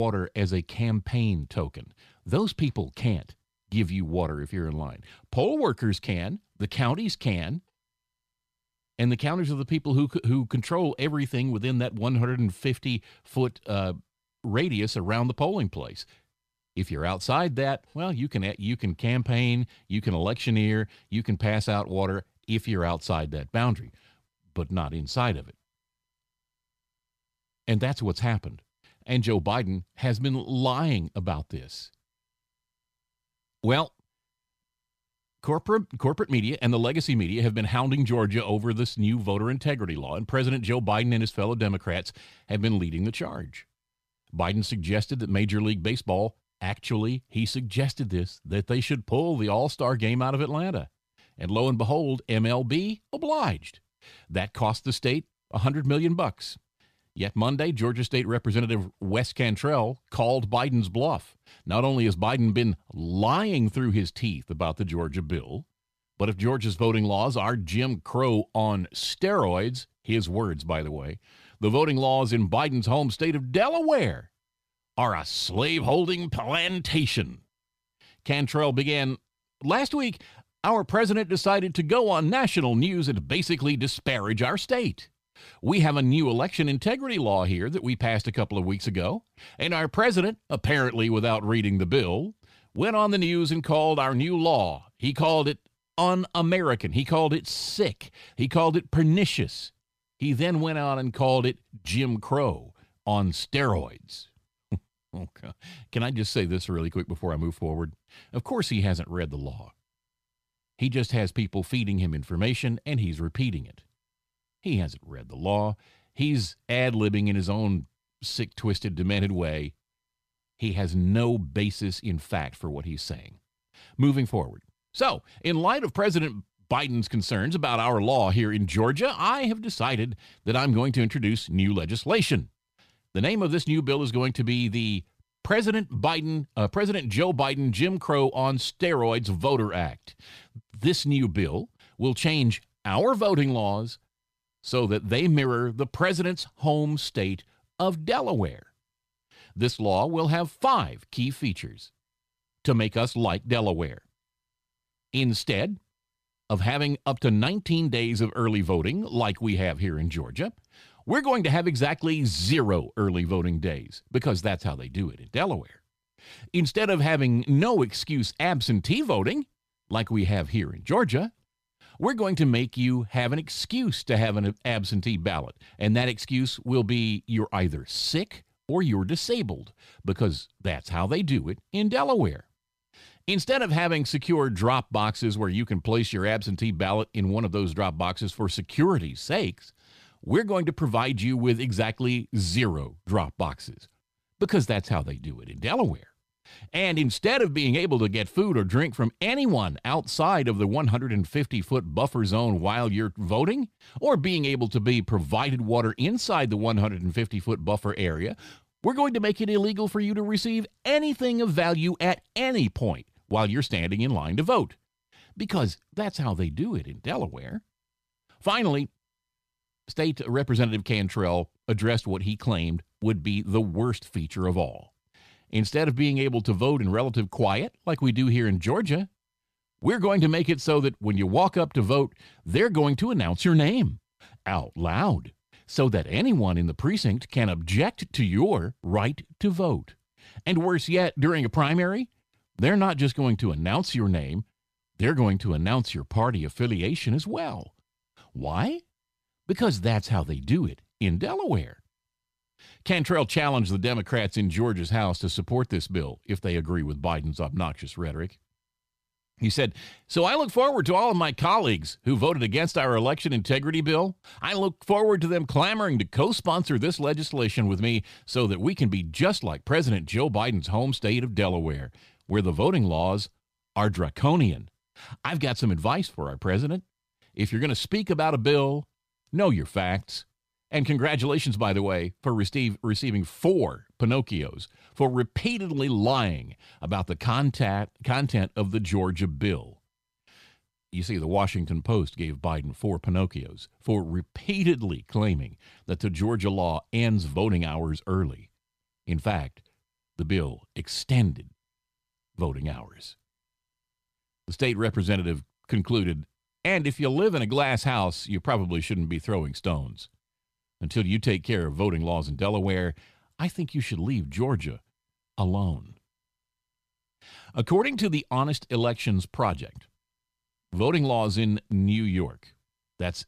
as a campaign token. Those people can't give you water if you're in line. Poll workers can. The counties can. And the counties are the people who who control everything within that 150 foot. Uh, radius around the polling place if you're outside that well you can you can campaign you can electioneer you can pass out water if you're outside that boundary but not inside of it and that's what's happened and joe biden has been lying about this well corporate corporate media and the legacy media have been hounding georgia over this new voter integrity law and president joe biden and his fellow democrats have been leading the charge biden suggested that major league baseball actually he suggested this that they should pull the all star game out of atlanta and lo and behold mlb obliged that cost the state a hundred million bucks yet monday georgia state representative wes cantrell called biden's bluff not only has biden been lying through his teeth about the georgia bill but if georgia's voting laws are jim crow on steroids his words by the way the voting laws in Biden's home state of Delaware are a slaveholding plantation. Cantrell began. Last week, our president decided to go on national news and basically disparage our state. We have a new election integrity law here that we passed a couple of weeks ago. And our president, apparently without reading the bill, went on the news and called our new law. He called it un American. He called it sick. He called it pernicious he then went on and called it jim crow on steroids. oh God. can i just say this really quick before i move forward of course he hasn't read the law he just has people feeding him information and he's repeating it he hasn't read the law he's ad libbing in his own sick twisted demented way he has no basis in fact for what he's saying moving forward. so in light of president. Biden's concerns about our law here in Georgia. I have decided that I'm going to introduce new legislation. The name of this new bill is going to be the President Biden, uh, President Joe Biden Jim Crow on Steroids Voter Act. This new bill will change our voting laws so that they mirror the president's home state of Delaware. This law will have five key features to make us like Delaware. Instead. Of having up to 19 days of early voting like we have here in Georgia, we're going to have exactly zero early voting days because that's how they do it in Delaware. Instead of having no excuse absentee voting like we have here in Georgia, we're going to make you have an excuse to have an absentee ballot, and that excuse will be you're either sick or you're disabled because that's how they do it in Delaware. Instead of having secure drop boxes where you can place your absentee ballot in one of those drop boxes for security's sakes, we're going to provide you with exactly zero drop boxes because that's how they do it in Delaware. And instead of being able to get food or drink from anyone outside of the 150-foot buffer zone while you're voting, or being able to be provided water inside the 150-foot buffer area, we're going to make it illegal for you to receive anything of value at any point. While you're standing in line to vote, because that's how they do it in Delaware. Finally, State Representative Cantrell addressed what he claimed would be the worst feature of all. Instead of being able to vote in relative quiet like we do here in Georgia, we're going to make it so that when you walk up to vote, they're going to announce your name out loud so that anyone in the precinct can object to your right to vote. And worse yet, during a primary, they're not just going to announce your name, they're going to announce your party affiliation as well. Why? Because that's how they do it in Delaware. Cantrell challenged the Democrats in Georgia's House to support this bill if they agree with Biden's obnoxious rhetoric. He said, So I look forward to all of my colleagues who voted against our election integrity bill. I look forward to them clamoring to co sponsor this legislation with me so that we can be just like President Joe Biden's home state of Delaware. Where the voting laws are draconian. I've got some advice for our president. If you're gonna speak about a bill, know your facts. And congratulations, by the way, for receiving four Pinocchios for repeatedly lying about the contact content of the Georgia bill. You see, the Washington Post gave Biden four Pinocchios for repeatedly claiming that the Georgia law ends voting hours early. In fact, the bill extended. Voting hours. The state representative concluded, and if you live in a glass house, you probably shouldn't be throwing stones. Until you take care of voting laws in Delaware, I think you should leave Georgia alone. According to the Honest Elections Project, voting laws in New York, that's